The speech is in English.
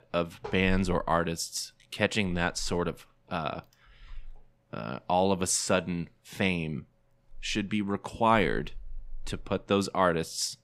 of bands or artists catching that sort of uh, uh, all of a sudden fame, should be required to put those artists